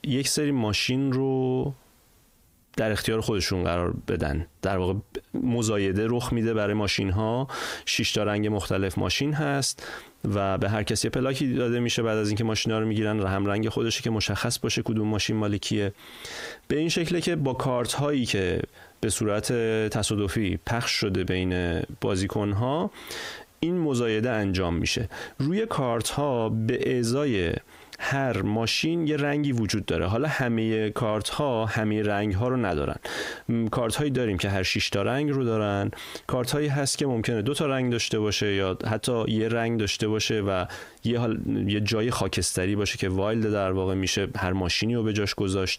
یک سری ماشین رو در اختیار خودشون قرار بدن در واقع مزایده رخ میده برای ماشین ها شیش تا رنگ مختلف ماشین هست و به هر کسی پلاکی داده میشه بعد از اینکه ماشینا رو میگیرن رنگ خودشه که مشخص باشه کدوم ماشین مال کیه به این شکله که با کارت هایی که به صورت تصادفی پخش شده بین بازیکن ها این مزایده انجام میشه روی کارت ها به ازای هر ماشین یه رنگی وجود داره حالا همه کارت ها همه رنگ ها رو ندارن کارت هایی داریم که هر شیش تا رنگ رو دارن کارت هایی هست که ممکنه دو تا رنگ داشته باشه یا حتی یه رنگ داشته باشه و یه, حال، یه جای خاکستری باشه که وایلد در واقع میشه هر ماشینی رو به جاش